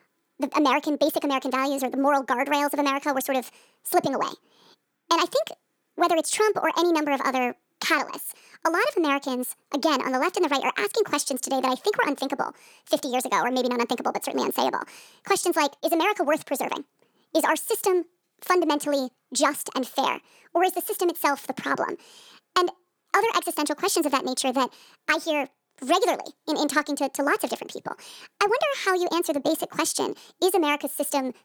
the American basic American values or the moral guardrails of America were sort of slipping away. And I think. Whether it's Trump or any number of other catalysts, a lot of Americans, again, on the left and the right, are asking questions today that I think were unthinkable 50 years ago, or maybe not unthinkable, but certainly unsayable. Questions like Is America worth preserving? Is our system fundamentally just and fair? Or is the system itself the problem? And other existential questions of that nature that I hear regularly, in in talking to to lots of different people, I wonder how you answer the basic question: Is America's system